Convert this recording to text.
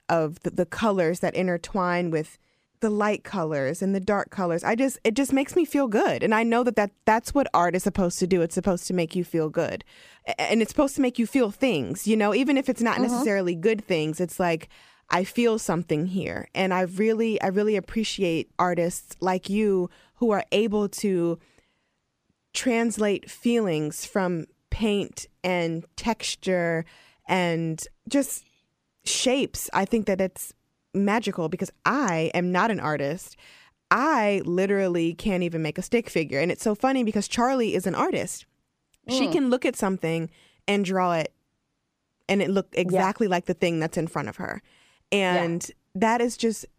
of the, the colors that intertwine with the light colors and the dark colors i just it just makes me feel good and i know that that that's what art is supposed to do it's supposed to make you feel good and it's supposed to make you feel things you know even if it's not uh-huh. necessarily good things it's like i feel something here and i really i really appreciate artists like you who are able to translate feelings from paint and texture and just shapes i think that it's magical because I am not an artist. I literally can't even make a stick figure and it's so funny because Charlie is an artist. Mm. She can look at something and draw it and it look exactly yeah. like the thing that's in front of her. And yeah. that is just